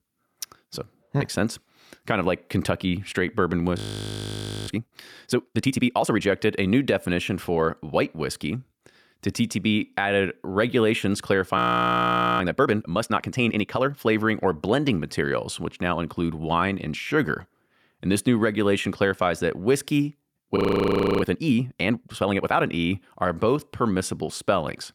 So, yeah. makes sense? Kind of like Kentucky straight bourbon whiskey. So, the TTB also rejected a new definition for white whiskey. The TTB added regulations clarifying that bourbon must not contain any color, flavoring, or blending materials, which now include wine and sugar. And this new regulation clarifies that whiskey with an e and spelling it without an e are both permissible spellings.